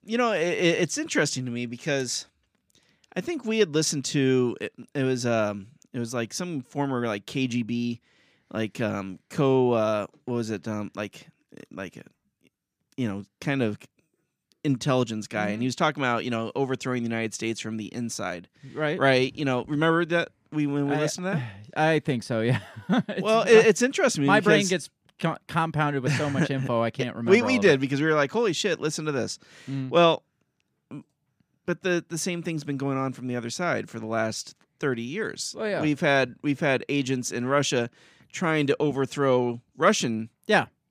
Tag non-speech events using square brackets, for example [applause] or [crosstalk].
you know it, it's interesting to me because i think we had listened to it, it was um it was like some former like KGB like um co uh what was it um like like a, you know kind of intelligence guy mm-hmm. and he was talking about you know overthrowing the united states from the inside right right you know remember that we, when we I, listen to that, I think so. Yeah. [laughs] it's, well, it, it's interesting. My because... brain gets com- compounded with so much info. I can't [laughs] we, remember. We all did of it. because we were like, "Holy shit, listen to this." Mm-hmm. Well, but the, the same thing's been going on from the other side for the last thirty years. Well, yeah. We've had we've had agents in Russia trying to overthrow Russian. Yeah.